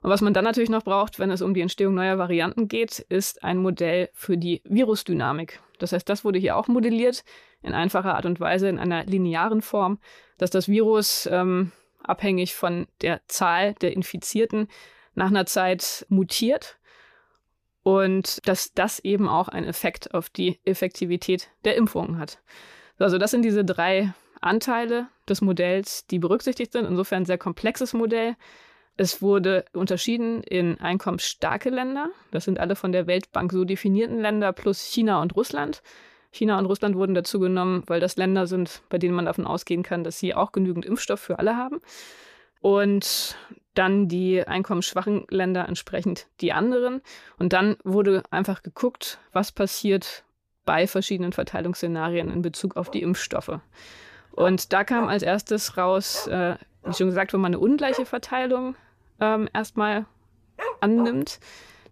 Und was man dann natürlich noch braucht, wenn es um die Entstehung neuer Varianten geht, ist ein Modell für die Virusdynamik. Das heißt, das wurde hier auch modelliert in einfacher Art und Weise, in einer linearen Form, dass das Virus ähm, Abhängig von der Zahl der Infizierten nach einer Zeit mutiert und dass das eben auch einen Effekt auf die Effektivität der Impfungen hat. Also, das sind diese drei Anteile des Modells, die berücksichtigt sind. Insofern ein sehr komplexes Modell. Es wurde unterschieden in einkommensstarke Länder. Das sind alle von der Weltbank so definierten Länder plus China und Russland. China und Russland wurden dazu genommen, weil das Länder sind, bei denen man davon ausgehen kann, dass sie auch genügend Impfstoff für alle haben. Und dann die einkommensschwachen Länder entsprechend die anderen. Und dann wurde einfach geguckt, was passiert bei verschiedenen Verteilungsszenarien in Bezug auf die Impfstoffe. Und da kam als erstes raus, wie schon gesagt, wenn man eine ungleiche Verteilung erstmal annimmt,